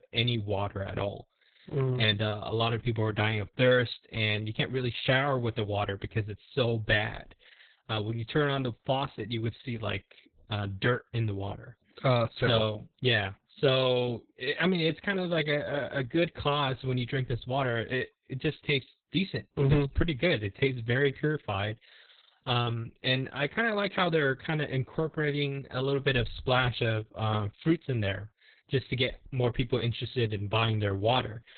any water at all mm-hmm. and uh, a lot of people are dying of thirst and you can't really shower with the water because it's so bad uh, when you turn on the faucet you would see like uh, dirt in the water uh, so yeah so it, i mean it's kind of like a, a good cause when you drink this water it, it just tastes decent. Mm-hmm. It's pretty good. It tastes very purified, um, and I kind of like how they're kind of incorporating a little bit of splash of uh, fruits in there, just to get more people interested in buying their water.